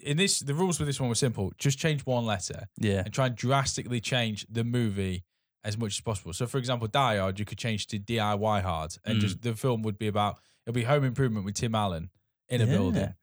in this, the rules for this one were simple: just change one letter, yeah. and try and drastically change the movie as much as possible. So, for example, Die Hard you could change to DIY Hard and mm. just the film would be about it'll be Home Improvement with Tim Allen in a yeah. building.